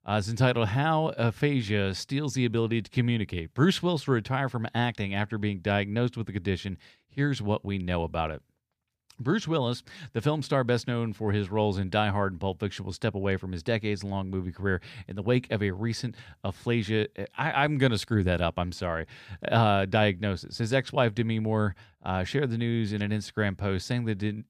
uh, It's entitled, How Aphasia Steals the Ability to Communicate. Bruce Willis will retire from acting after being diagnosed with the condition. Here's what we know about it. Bruce Willis, the film star best known for his roles in *Die Hard* and *Pulp Fiction*, will step away from his decades-long movie career in the wake of a recent aphasia. I'm going to screw that up. I'm sorry. Uh, diagnosis. His ex-wife Demi Moore uh, shared the news in an Instagram post, saying that